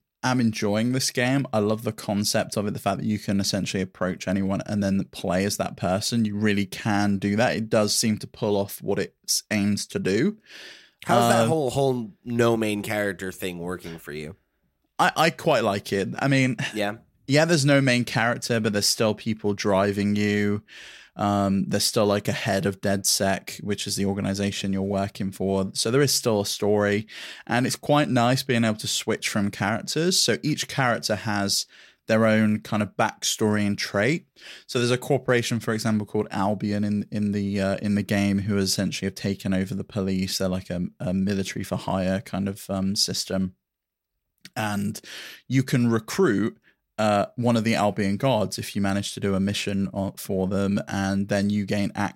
am enjoying this game. I love the concept of it, the fact that you can essentially approach anyone and then play as that person. You really can do that. It does seem to pull off what it aims to do. How's uh, that whole whole no main character thing working for you? I, I quite like it. I mean Yeah. Yeah, there's no main character, but there's still people driving you. Um, there's still like a head of DeadSec, which is the organization you're working for. So there is still a story, and it's quite nice being able to switch from characters. So each character has their own kind of backstory and trait. So there's a corporation, for example, called Albion in in the uh, in the game, who essentially have taken over the police. They're like a, a military for hire kind of um, system, and you can recruit. Uh, one of the Albion guards, if you manage to do a mission or, for them, and then you gain